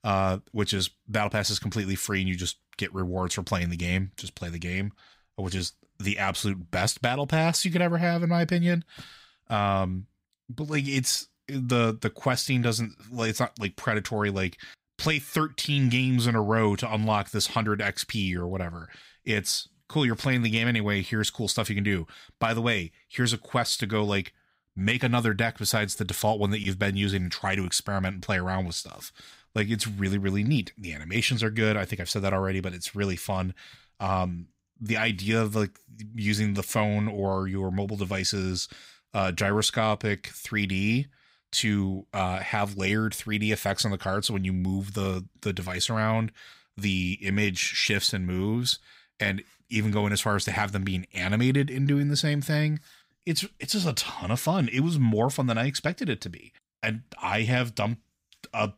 which is battle pass is completely free and you just get rewards for playing the game. Just play the game, which is the absolute best battle pass you could ever have, in my opinion. Um, but like it's the the questing doesn't. Like, it's not like predatory. Like play thirteen games in a row to unlock this hundred XP or whatever. It's Cool, you're playing the game anyway. Here's cool stuff you can do. By the way, here's a quest to go like make another deck besides the default one that you've been using and try to experiment and play around with stuff. Like it's really, really neat. The animations are good. I think I've said that already, but it's really fun. Um, the idea of like using the phone or your mobile devices, uh, gyroscopic 3D to uh, have layered 3D effects on the card. So when you move the the device around, the image shifts and moves and even going as far as to have them being animated in doing the same thing. It's it's just a ton of fun. It was more fun than I expected it to be. And I have dumped a